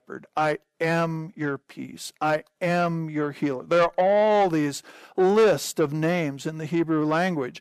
I am your peace, I am your healer. There are all these lists of names in the Hebrew language.